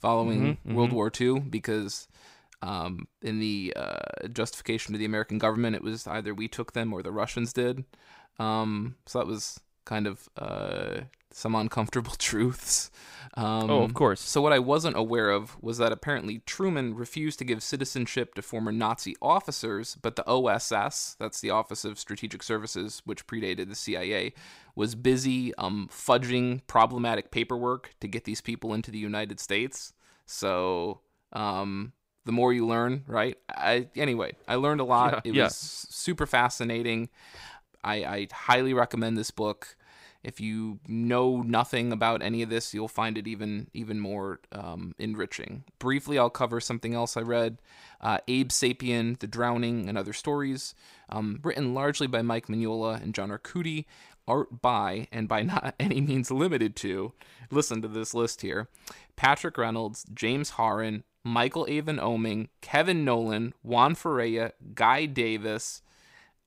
following mm-hmm, mm-hmm. world war ii because um in the uh justification to the american government it was either we took them or the russians did um so that was kind of uh some uncomfortable truths. Um, oh, of course. So, what I wasn't aware of was that apparently Truman refused to give citizenship to former Nazi officers, but the OSS, that's the Office of Strategic Services, which predated the CIA, was busy um, fudging problematic paperwork to get these people into the United States. So, um, the more you learn, right? I, anyway, I learned a lot. Yeah, it yeah. was super fascinating. I, I highly recommend this book. If you know nothing about any of this, you'll find it even even more um, enriching. Briefly, I'll cover something else I read uh, Abe Sapien, The Drowning, and Other Stories, um, written largely by Mike Mignola and John Arcudi. Art by, and by not any means limited to, listen to this list here Patrick Reynolds, James Haran, Michael Avon Oming, Kevin Nolan, Juan Ferreira, Guy Davis, uh,